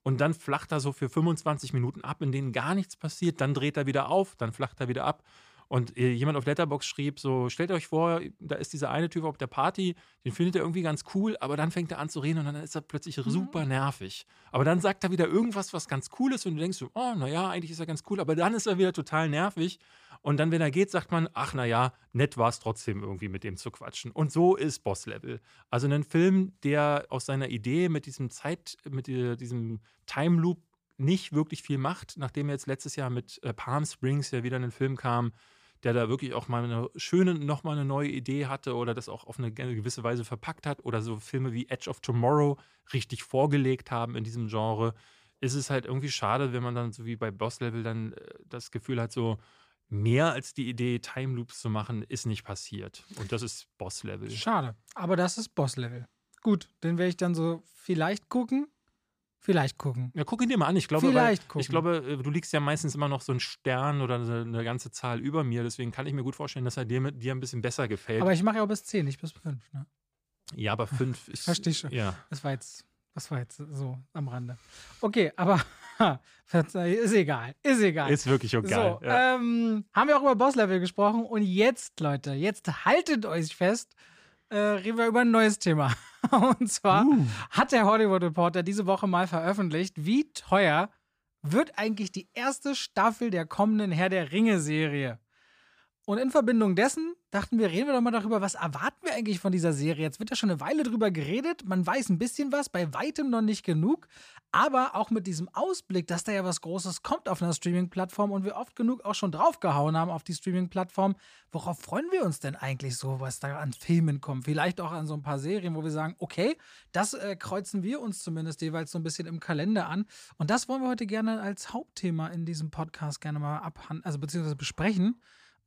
Und dann flacht er so für 25 Minuten ab, in denen gar nichts passiert, dann dreht er wieder auf, dann flacht er wieder ab. Und jemand auf Letterbox schrieb so stellt euch vor da ist dieser eine Typ auf der Party den findet er irgendwie ganz cool aber dann fängt er an zu reden und dann ist er plötzlich super nervig aber dann sagt er wieder irgendwas was ganz cool ist und du denkst oh na ja eigentlich ist er ganz cool aber dann ist er wieder total nervig und dann wenn er geht sagt man ach naja, ja nett war es trotzdem irgendwie mit dem zu quatschen und so ist Boss Level also ein Film der aus seiner Idee mit diesem Zeit mit diesem Time Loop nicht wirklich viel macht nachdem er jetzt letztes Jahr mit Palm Springs ja wieder den Film kam der da wirklich auch mal eine schöne noch mal eine neue Idee hatte oder das auch auf eine gewisse Weise verpackt hat oder so Filme wie Edge of Tomorrow richtig vorgelegt haben in diesem Genre ist es halt irgendwie schade wenn man dann so wie bei Boss Level dann das Gefühl hat so mehr als die Idee Time Loops zu machen ist nicht passiert und das ist Boss Level schade aber das ist Boss Level gut den werde ich dann so vielleicht gucken Vielleicht gucken. Ja, guck ihn dir mal an. Ich glaube, weil, ich glaube du liegst ja meistens immer noch so ein Stern oder eine ganze Zahl über mir. Deswegen kann ich mir gut vorstellen, dass er dir, dir ein bisschen besser gefällt. Aber ich mache ja auch bis zehn, nicht bis fünf, ne? Ja, aber fünf. Verstehe. Ja. schon. Das war, war jetzt so am Rande. Okay, aber ist egal. Ist egal. Ist wirklich egal. So, ja. ähm, haben wir auch über Boss Level gesprochen. Und jetzt, Leute, jetzt haltet euch fest. Reden wir über ein neues Thema. Und zwar uh. hat der Hollywood Reporter diese Woche mal veröffentlicht, wie teuer wird eigentlich die erste Staffel der kommenden Herr der Ringe-Serie? Und in Verbindung dessen. Dachten wir, reden wir doch mal darüber, was erwarten wir eigentlich von dieser Serie? Jetzt wird ja schon eine Weile drüber geredet. Man weiß ein bisschen was, bei weitem noch nicht genug. Aber auch mit diesem Ausblick, dass da ja was Großes kommt auf einer Streaming-Plattform und wir oft genug auch schon draufgehauen haben auf die Streaming-Plattform. Worauf freuen wir uns denn eigentlich so, was da an Filmen kommt? Vielleicht auch an so ein paar Serien, wo wir sagen, okay, das äh, kreuzen wir uns zumindest jeweils so ein bisschen im Kalender an. Und das wollen wir heute gerne als Hauptthema in diesem Podcast gerne mal abhandeln, also beziehungsweise besprechen